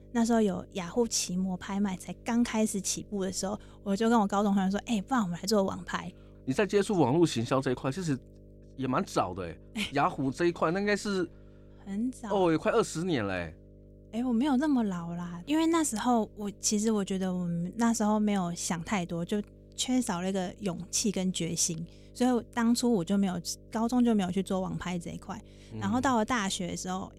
那时候有雅虎奇摩拍卖才刚开始起步的时候，我就跟我高中同学说：“哎、欸，不然我们来做网拍。”你在接触网络行销这一块，其实也蛮早的、欸。雅虎这一块，那应该是很早哦，也快二十年了。哎、欸，我没有那么老啦，因为那时候我其实我觉得我们那时候没有想太多，就缺少了一个勇气跟决心，所以当初我就没有，高中就没有去做网拍这一块。然后到了大学的时候